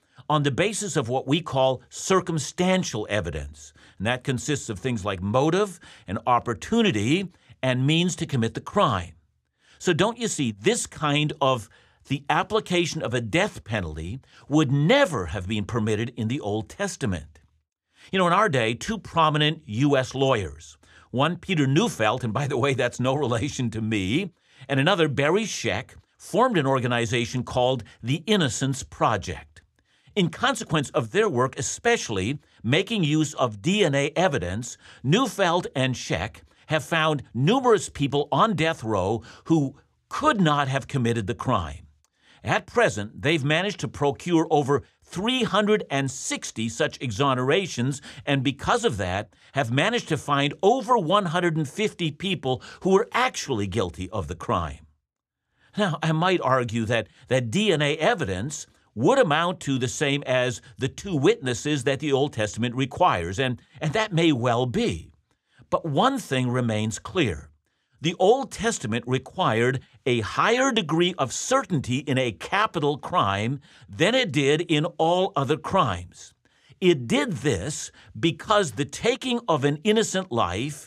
on the basis of what we call circumstantial evidence. And that consists of things like motive and opportunity and means to commit the crime. So don't you see, this kind of the application of a death penalty would never have been permitted in the Old Testament. You know, in our day, two prominent U.S. lawyers, one Peter Neufeld, and by the way, that's no relation to me, and another Barry Sheck, Formed an organization called the Innocence Project. In consequence of their work, especially making use of DNA evidence, Neufeld and Scheck have found numerous people on death row who could not have committed the crime. At present, they've managed to procure over 360 such exonerations, and because of that, have managed to find over 150 people who were actually guilty of the crime. Now, I might argue that, that DNA evidence would amount to the same as the two witnesses that the Old Testament requires, and, and that may well be. But one thing remains clear the Old Testament required a higher degree of certainty in a capital crime than it did in all other crimes. It did this because the taking of an innocent life,